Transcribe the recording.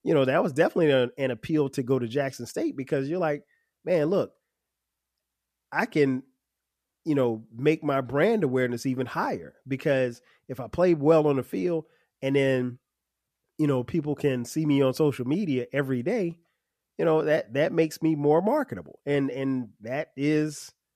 you know, that was definitely an appeal to go to Jackson State because you're like, man, look, I can you know, make my brand awareness even higher because if I play well on the field and then you know, people can see me on social media every day, you know, that that makes me more marketable. And and that is